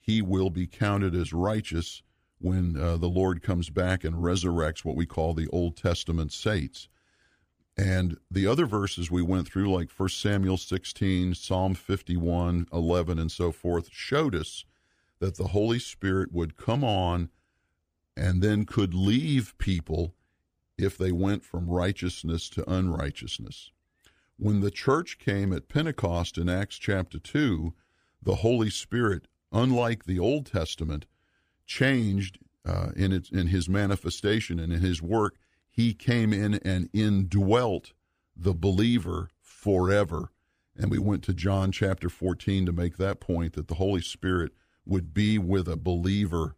he will be counted as righteous when uh, the Lord comes back and resurrects what we call the Old Testament saints. And the other verses we went through, like First Samuel 16, Psalm 51, 11, and so forth, showed us that the Holy Spirit would come on and then could leave people if they went from righteousness to unrighteousness. When the church came at Pentecost in Acts chapter 2, the Holy Spirit, unlike the Old Testament, changed uh, in, its, in his manifestation and in his work. He came in and indwelt the believer forever. And we went to John chapter 14 to make that point that the Holy Spirit would be with a believer